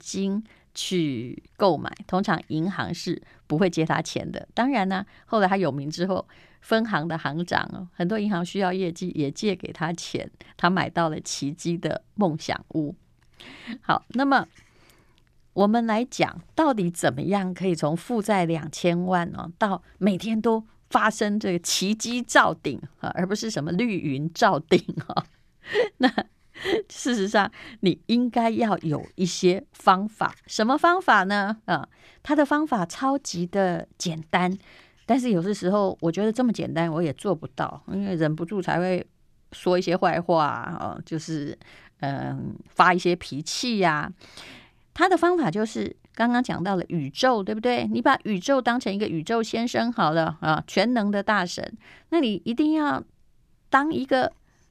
金。去购买，通常银行是不会借他钱的。当然呢、啊，后来他有名之后，分行的行长哦，很多银行需要业绩，也借给他钱，他买到了奇迹的梦想屋。好，那么我们来讲，到底怎么样可以从负债两千万哦，到每天都发生这个奇迹造顶而不是什么绿云造顶啊、哦？那。事实上，你应该要有一些方法。什么方法呢？啊、呃，他的方法超级的简单，但是有些时候，我觉得这么简单我也做不到，因为忍不住才会说一些坏话啊、呃，就是嗯、呃、发一些脾气呀、啊。他的方法就是刚刚讲到了宇宙，对不对？你把宇宙当成一个宇宙先生好了啊、呃，全能的大神，那你一定要当一个。